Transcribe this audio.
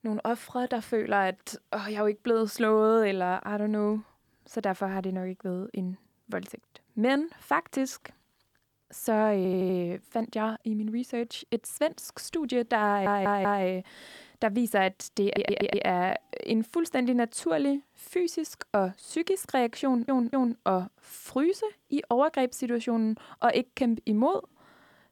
nogle ofre, der føler, at oh, jeg er jo ikke blevet slået, eller er du nu. Så derfor har det nok ikke været en voldtægt. Men faktisk så øh, fandt jeg i min research et svensk studie, der øh, der viser, at det er en fuldstændig naturlig fysisk og psykisk reaktion at fryse i overgrebssituationen og ikke kæmpe imod.